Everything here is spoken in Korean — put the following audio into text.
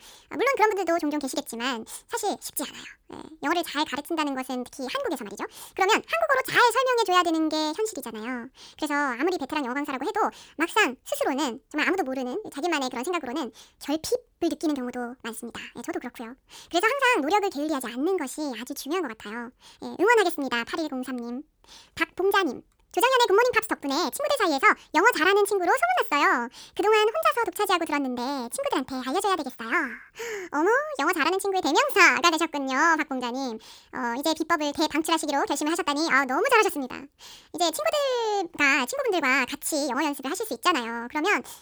물론 그런 분들도 종종 계시겠지만, 사실 쉽지 않아요. 예, 영어를 잘 가르친다는 것은 특히 한국에서 말이죠. 그러면 한국어로 잘 설명해줘야 되는 게 현실이잖아요. 그래서 아무리 베테랑 영어 강사라고 해도 막상 스스로는 정말 아무도 모르는 자기만의 그런 생각으로는 결핍을 느끼는 경우도 많습니다. 예, 저도 그렇고요 그래서 항상 노력을 게을리하지 않는 것이 아주 중요한 것 같아요. 예, 응원하겠습니다. 8103님. 박봉자님. 조정현의 굿모닝 팝스 덕분에 친구들 사이에서 영어 잘하는 친구로 소문 났어요. 그동안 혼자서 독차지하고 들었는데 친구들한테 알려줘야 되겠어요. 헉, 어머, 영어 잘하는 친구의 대명사가 되셨군요. 박봉자님. 어, 이제 비법을 대방출하시기로 결심을 하셨다니 아우 너무 잘하셨습니다. 이제 친구들과 친구분들과 같이 영어 연습을 하실 수 있잖아요. 그러면